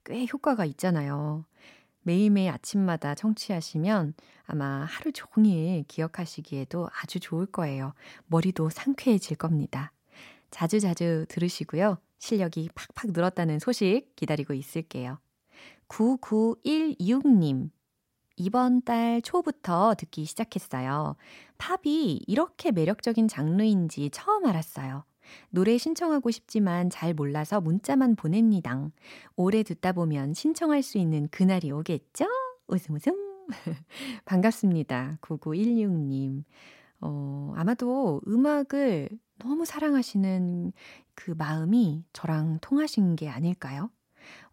효과가 있잖아요. 매일매일 아침마다 청취하시면 아마 하루 종일 기억하시기에도 아주 좋을 거예요. 머리도 상쾌해질 겁니다. 자주 자주 들으시고요. 실력이 팍팍 늘었다는 소식 기다리고 있을게요. 9916님. 이번 달 초부터 듣기 시작했어요. 팝이 이렇게 매력적인 장르인지 처음 알았어요. 노래 신청하고 싶지만 잘 몰라서 문자만 보냅니다. 오래 듣다 보면 신청할 수 있는 그날이 오겠죠? 웃음웃음. 반갑습니다. 9916님. 어~ 아마도 음악을 너무 사랑하시는 그 마음이 저랑 통하신 게 아닐까요